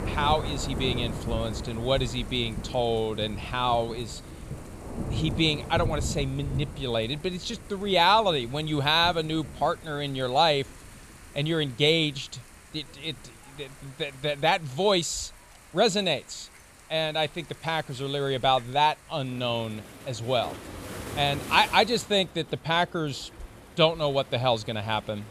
how is he being influenced and what is he being told and how is he being I don't want to say manipulated, but it's just the reality when you have a new partner in your life and you're engaged it it that, that, that voice resonates, and I think the Packers are leery about that unknown as well. And I, I just think that the Packers don't know what the hell's going to happen.